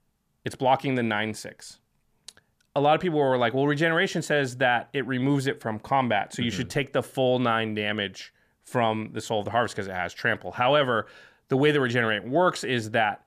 It's blocking the 9 6. A lot of people were like, well, regeneration says that it removes it from combat. So mm-hmm. you should take the full 9 damage from the Soul of the Harvest because it has trample. However, the way the regenerate works is that